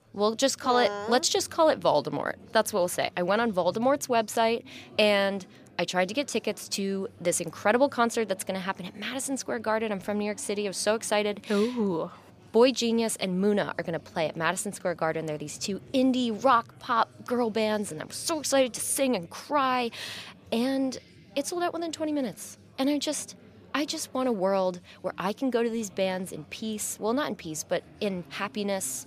we'll just call uh-huh. it let's just call it Voldemort. That's what we'll say. I went on Voldemort's website and I tried to get tickets to this incredible concert that's gonna happen at Madison Square Garden. I'm from New York City. I was so excited. Ooh. Boy Genius and Muna are gonna play at Madison Square Garden. They're these two indie rock pop girl bands and I'm so excited to sing and cry. And it sold out within twenty minutes. And I just I just want a world where I can go to these bands in peace, well not in peace but in happiness